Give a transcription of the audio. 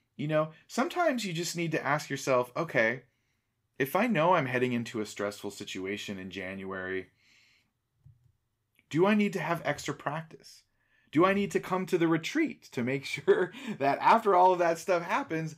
You know, sometimes you just need to ask yourself okay, if I know I'm heading into a stressful situation in January, do I need to have extra practice? Do I need to come to the retreat to make sure that after all of that stuff happens,